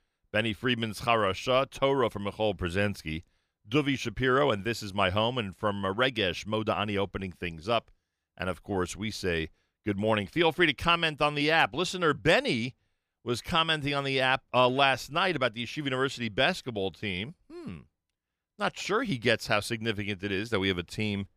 Benny Friedman's Harasha, Torah from Michal Prezensky Dovi Shapiro. And this is my home. And from Regesh, Modaani, opening things up. And of course, we say good morning feel free to comment on the app listener benny was commenting on the app uh, last night about the yeshiva university basketball team hmm not sure he gets how significant it is that we have a team